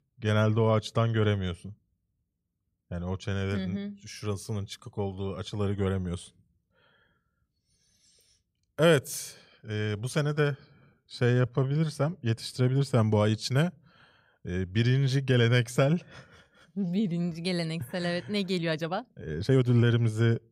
genelde o açıdan göremiyorsun. Yani o çenelerin hı hı. şurasının çıkık olduğu açıları göremiyorsun. Evet. E, bu sene de şey yapabilirsem, yetiştirebilirsem bu ay içine e, birinci geleneksel. birinci geleneksel evet. Ne geliyor acaba? E, şey ödüllerimizi